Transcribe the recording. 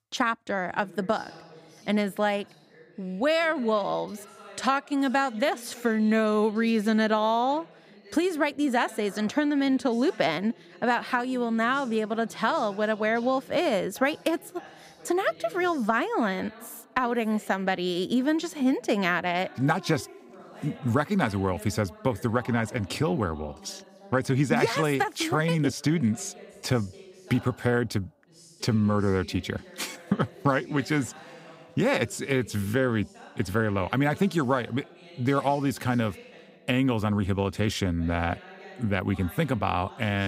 chapter of the book and is like, werewolves talking about this for no reason at all. Please write these essays and turn them into lupin about how you will now be able to tell what a werewolf is, right? It's, it's an act of real violence outing somebody, even just hinting at it. Not just recognize a werewolf, he says both to recognize and kill werewolves, right? So he's actually yes, training right. the students to be prepared to to murder their teacher right which is yeah it's it's very it's very low i mean i think you're right I mean, there are all these kind of angles on rehabilitation that that we can think about